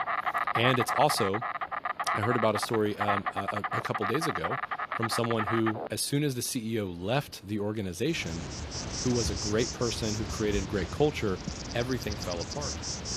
and it's also i heard about a story um, a, a couple days ago from someone who as soon as the CEO left the organization who was a great person who created great culture everything fell apart